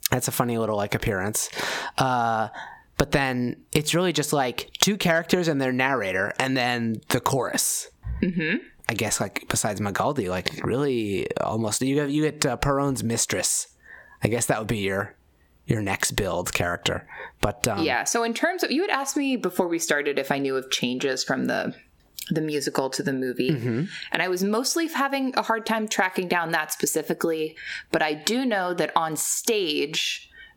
that's a funny little like appearance. Uh, but then it's really just like two characters and their narrator, and then the chorus. Mm-hmm. I guess like besides Magaldi, like really almost you get you get uh, Perone's mistress. I guess that would be your your next build character. But um yeah. So in terms of you had ask me before we started if I knew of changes from the the musical to the movie mm-hmm. and i was mostly having a hard time tracking down that specifically but i do know that on stage